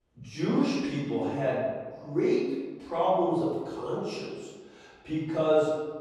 jewish people had great problems of conscience because